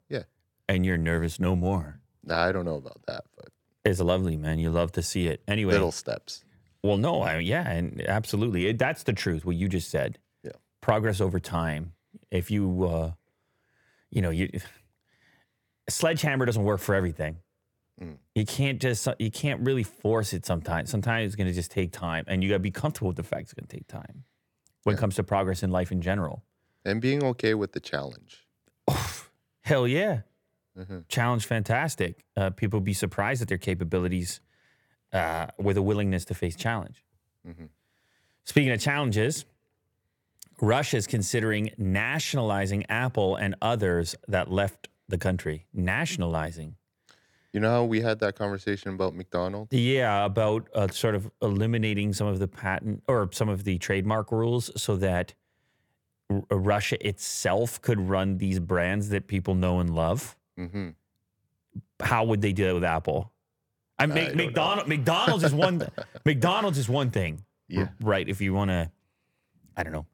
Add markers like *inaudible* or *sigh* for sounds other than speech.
Yeah. And you're nervous no more? Nah, I don't know about that, but. It's lovely, man. You love to see it. Anyway. Little steps. Well, no, I mean, yeah, and absolutely. It, that's the truth, what you just said. Yeah. Progress over time. If you, uh, you know, you. A sledgehammer doesn't work for everything. Mm. You can't just, you can't really force it sometimes. Sometimes it's going to just take time, and you got to be comfortable with the fact it's going to take time when yeah. it comes to progress in life in general and being okay with the challenge oh, hell yeah mm-hmm. challenge fantastic uh, people would be surprised at their capabilities uh, with a willingness to face challenge mm-hmm. speaking of challenges russia is considering nationalizing apple and others that left the country nationalizing you know how we had that conversation about mcdonald's yeah about uh, sort of eliminating some of the patent or some of the trademark rules so that Russia itself could run these brands that people know and love mm-hmm. how would they do that with Apple I'm McDonald. *laughs* McDonald's is one McDonald's is one thing yeah. right if you want to I don't know